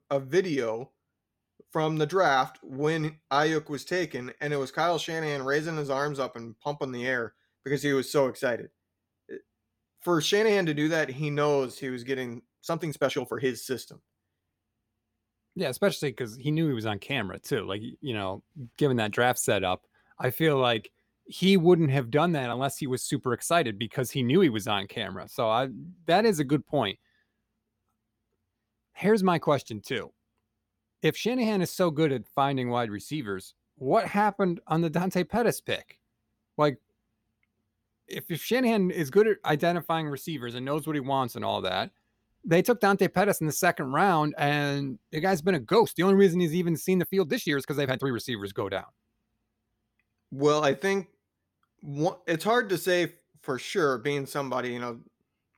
a video from the draft when Ayuk was taken and it was Kyle Shanahan raising his arms up and pumping the air because he was so excited for Shanahan to do that he knows he was getting something special for his system yeah especially cuz he knew he was on camera too like you know given that draft setup i feel like he wouldn't have done that unless he was super excited because he knew he was on camera so i that is a good point here's my question too if Shanahan is so good at finding wide receivers, what happened on the Dante Pettis pick? Like, if, if Shanahan is good at identifying receivers and knows what he wants and all that, they took Dante Pettis in the second round and the guy's been a ghost. The only reason he's even seen the field this year is because they've had three receivers go down. Well, I think, it's hard to say for sure, being somebody, you know,